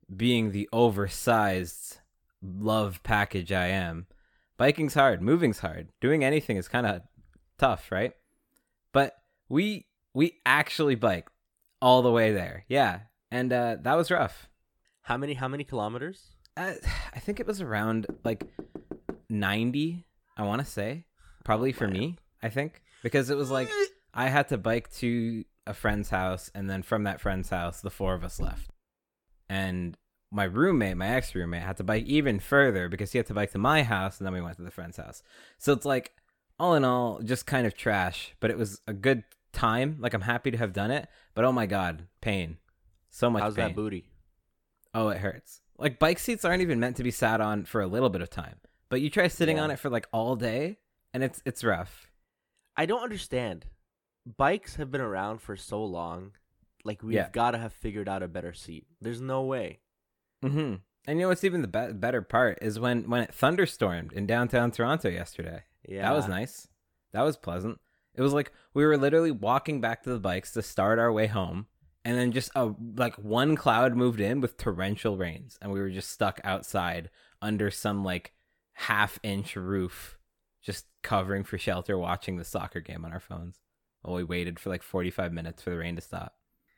being the oversized love package I am, biking's hard, moving's hard. Doing anything is kind of tough, right? But we we actually bike all the way there. yeah and uh, that was rough. How many? How many kilometers? Uh, I think it was around like ninety. I want to say probably for it. me. I think because it was like I had to bike to a friend's house and then from that friend's house, the four of us left. And my roommate, my ex roommate, had to bike even further because he had to bike to my house and then we went to the friend's house. So it's like all in all, just kind of trash. But it was a good time. Like I'm happy to have done it. But oh my god, pain! So much. How's pain. How's that booty? Oh, it hurts. Like bike seats aren't even meant to be sat on for a little bit of time. But you try sitting yeah. on it for like all day and it's it's rough. I don't understand. Bikes have been around for so long, like we've yeah. got to have figured out a better seat. There's no way. Mhm. And you know what's even the be- better part is when when it thunderstormed in downtown Toronto yesterday. Yeah. That was nice. That was pleasant. It was like we were literally walking back to the bikes to start our way home. And then just a like one cloud moved in with torrential rains, and we were just stuck outside under some like half inch roof, just covering for shelter, watching the soccer game on our phones. while we waited for like forty five minutes for the rain to stop.